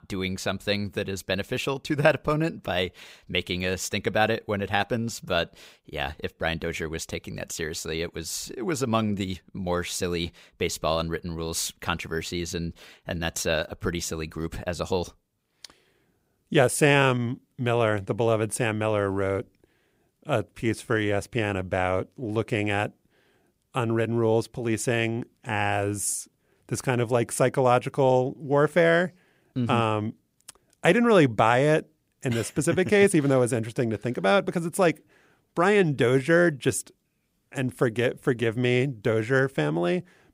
doing something that is beneficial to that opponent by making a stink about it when it happens. But yeah, if Brian Dozier was taking that seriously, it was it was among the more silly baseball unwritten rules controversies, and and that's a, a pretty silly group as a whole. Yeah, Sam Miller, the beloved Sam Miller, wrote. A piece for ESPN about looking at unwritten rules policing as this kind of like psychological warfare. Mm-hmm. Um, I didn't really buy it in this specific case, even though it was interesting to think about, it because it's like Brian Dozier just and forget forgive me Dozier family.